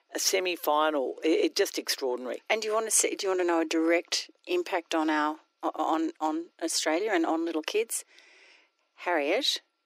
A semi-final. It, just extraordinary. And do you, want to see, do you want to know a direct impact on our on, on Australia and on little kids? Harriet